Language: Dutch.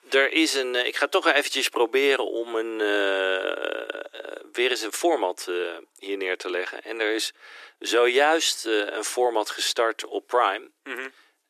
er is een. Uh, ik ga toch wel eventjes proberen om een, uh, uh, weer eens een format uh, hier neer te leggen. En er is zojuist uh, een format gestart op Prime. Mm-hmm.